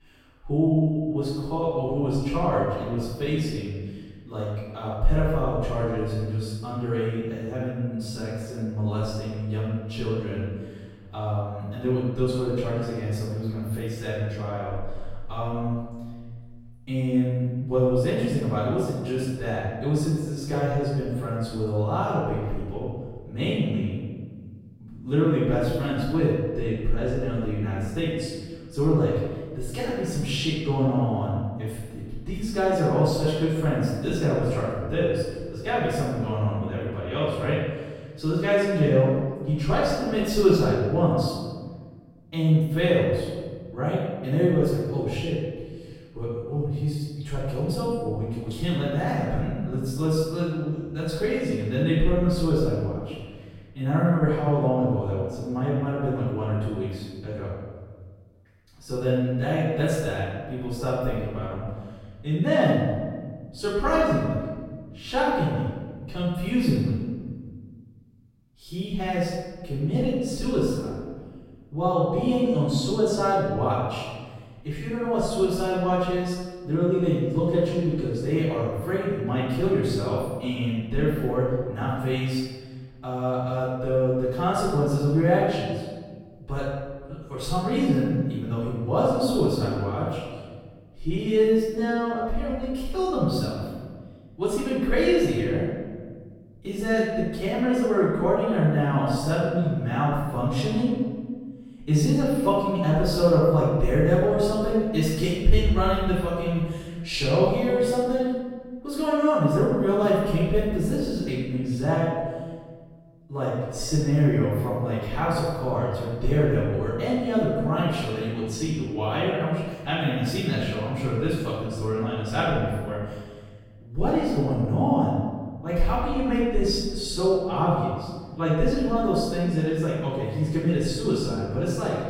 who was caught or who was charged and was facing like uh, pedophile charges and just under eight uh, having sex and molesting young children um and there were those were the charges against him he was going to face that in trial um and what was interesting about it, it wasn't just that. It was since this guy has been friends with a lot of big people, mainly, literally, best friends with the president of the United States. So we're like, there's gotta be some shit going on. If, if these guys are all such good friends, this guy was charged with this. There's gotta be something going on with everybody else, right? So this guy's in jail. He tries to commit suicide once and fails, right? And everybody's like, oh shit. Well, oh, he's he try to kill himself well we, we can't let that happen. Let's, let's let's that's crazy and then they put him on suicide watch and I don't remember how long ago that was. it might have been like one or two weeks ago. So then that that's that. people stop thinking about him and then surprisingly, shockingly, confusingly, he has committed suicide while being on suicide watch. If you don't know what suicide watch is, literally they look at you because they are afraid you might kill yourself and therefore not face uh, uh, the, the consequences of your actions. But for some reason, even though he wasn't suicide watch, he is now apparently killed himself. What's even crazier is that the cameras that were recording are now suddenly malfunctioning. Is this a fucking episode of like Daredevil or something? Is Kingpin running the fucking show here or something? What's going on? Is there real life Kingpin? Because this is an exact like scenario from like House of Cards or Daredevil or any other crime show that you would see. The Wire. I'm. Sh- I haven't even seen that show. I'm sure this fucking storyline has happened before. What is going on? Like, how can you make this so obvious? like this is one of those things that is like okay he's committed suicide but it's like